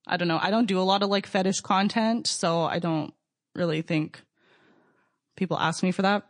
I don't know. I don't do a lot of like fetish content, so I don't really think people ask me for that